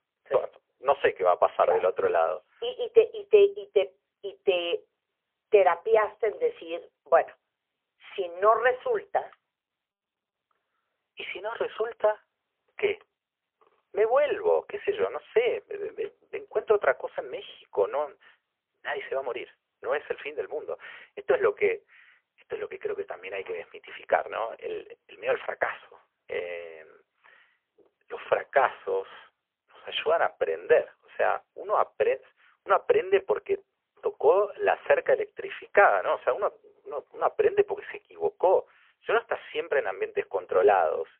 Sí. No sé qué va a pasar claro. del otro lado. Y, y te. Y te, y te... Y te terapiaste en decir, bueno, si no resulta... ¿Y si no resulta? ¿Qué? Me vuelvo, qué sé yo, no sé. Me, me, me encuentro otra cosa en México. No, nadie se va a morir. No es el fin del mundo. Esto es lo que, esto es lo que creo que también hay que desmitificar, ¿no? El, el miedo al fracaso. Eh, los fracasos nos ayudan a aprender. O sea, uno aprende, uno aprende porque... Tocó la cerca electrificada, ¿no? O sea, uno, uno, uno aprende porque se equivocó. Si uno está siempre en ambientes controlados